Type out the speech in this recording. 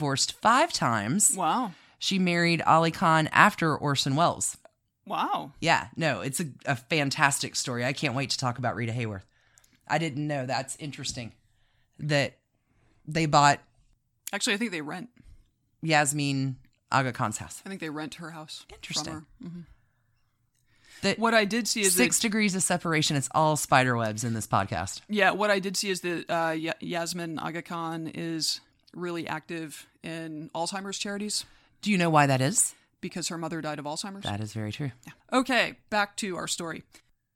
five times wow she married ali khan after orson welles wow yeah no it's a, a fantastic story i can't wait to talk about rita hayworth i didn't know that's interesting that they bought. Actually, I think they rent Yasmin Aga Khan's house. I think they rent her house. Interesting. Her. Mm-hmm. What I did see is Six that, Degrees of Separation. It's all spider webs in this podcast. Yeah, what I did see is that uh, y- Yasmin Aga Khan is really active in Alzheimer's charities. Do you know why that is? Because her mother died of Alzheimer's. That is very true. Yeah. Okay, back to our story.